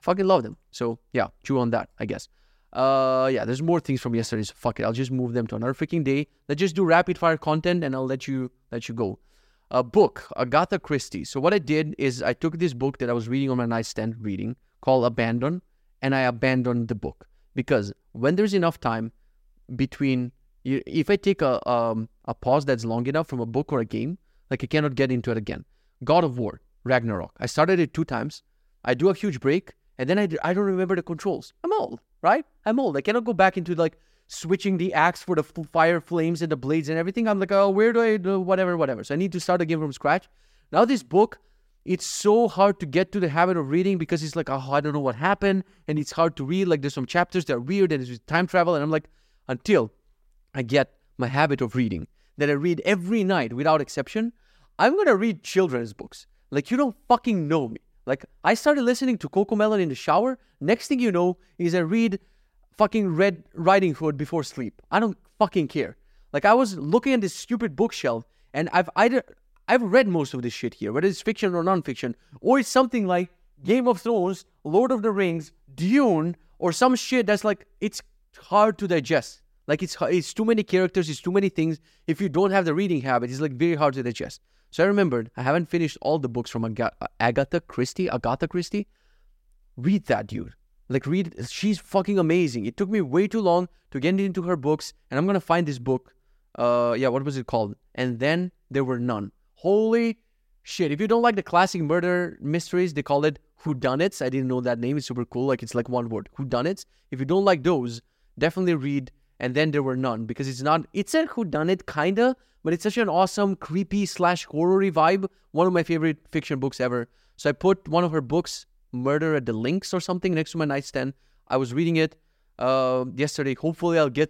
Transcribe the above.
I fucking love them. So yeah, chew on that, I guess uh yeah there's more things from yesterday so fuck it i'll just move them to another freaking day let's just do rapid fire content and i'll let you let you go a book agatha christie so what i did is i took this book that i was reading on my nightstand reading called abandon and i abandoned the book because when there's enough time between if i take a um a pause that's long enough from a book or a game like i cannot get into it again god of war ragnarok i started it two times i do a huge break and then I don't remember the controls. I'm old, right? I'm old. I cannot go back into like switching the axe for the fire flames and the blades and everything. I'm like, oh, where do I, do? whatever, whatever. So I need to start a game from scratch. Now, this book, it's so hard to get to the habit of reading because it's like, oh, I don't know what happened. And it's hard to read. Like, there's some chapters that are weird and it's just time travel. And I'm like, until I get my habit of reading that I read every night without exception, I'm going to read children's books. Like, you don't fucking know me like i started listening to coco melon in the shower next thing you know is i read fucking red riding hood before sleep i don't fucking care like i was looking at this stupid bookshelf and i've either i've read most of this shit here whether it's fiction or non-fiction or it's something like game of thrones lord of the rings dune or some shit that's like it's hard to digest like it's, it's too many characters it's too many things if you don't have the reading habit it's like very hard to digest so I remembered, I haven't finished all the books from Aga- Agatha Christie, Agatha Christie. Read that dude. Like read it. she's fucking amazing. It took me way too long to get into her books and I'm going to find this book. Uh yeah, what was it called? And then There Were None. Holy shit. If you don't like the classic murder mysteries, they call it whodunits. I didn't know that name is super cool like it's like one word, whodunits. If you don't like those, definitely read and then there were none because it's not—it's a who done it kinda, but it's such an awesome creepy slash horror vibe. One of my favorite fiction books ever. So I put one of her books, Murder at the Links, or something, next to my nightstand. I was reading it uh, yesterday. Hopefully, I'll get